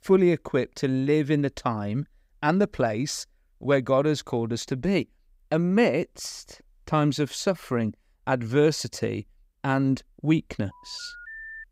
fully equipped to live in the time and the place. Where God has called us to be, amidst times of suffering, adversity, and weakness.